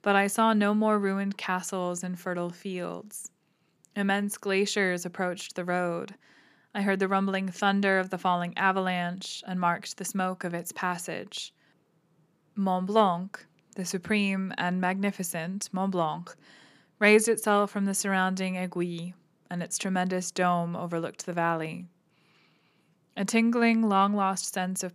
but I saw no more ruined castles and fertile fields. Immense glaciers approached the road. I heard the rumbling thunder of the falling avalanche and marked the smoke of its passage. Mont Blanc, the supreme and magnificent Mont Blanc, raised itself from the surrounding aiguille, and its tremendous dome overlooked the valley. A tingling, long lost sense of